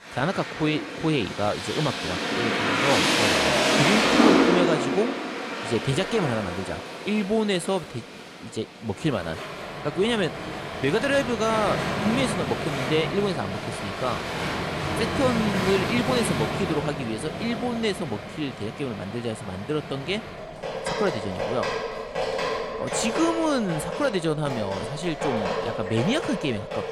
다나카 코에, 이가 이제 음악도 맡고 이렇게 해서 네. 드림팀을 꾸며가지고 이제 대작게임을 하나 만들자. 일본에서 데, 이제 먹힐 만한. 그니까 왜냐면 메가드라이브가 북미에서도 먹혔는데 일본에서 안 먹혔으니까 세턴을 일본에서 먹히도록 하기 위해서 일본에서 먹힐 대작게임을 만들자 해서 만들었던 게 사쿠라 대전이고요. 어 지금은 사쿠라 대전하면 사실 좀 약간 매니악한 게임에